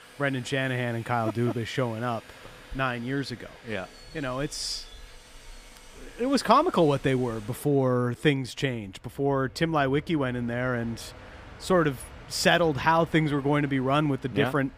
Brendan Shanahan and Kyle Dubas showing up nine years ago. Yeah, you know, it's it was comical what they were before things changed. Before Tim LeWiki went in there and sort of settled how things were going to be run with the yeah. different uh,